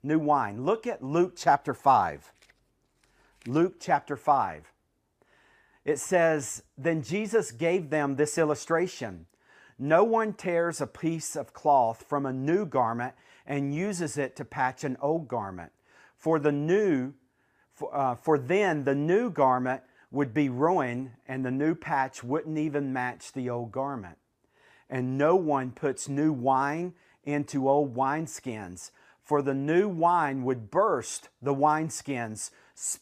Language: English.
New wine. Look at Luke chapter 5. Luke chapter 5. It says Then Jesus gave them this illustration No one tears a piece of cloth from a new garment and uses it to patch an old garment for the new for, uh, for then the new garment would be ruined and the new patch wouldn't even match the old garment and no one puts new wine into old wine skins for the new wine would burst the wineskins